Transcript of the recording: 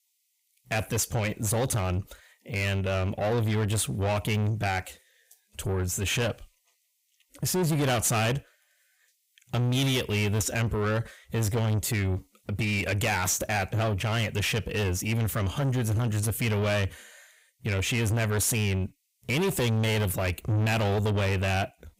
at this point, Zoltan. And um, all of you are just walking back towards the ship. As soon as you get outside, immediately this Emperor is going to. Be aghast at how giant the ship is, even from hundreds and hundreds of feet away. You know she has never seen anything made of like metal the way that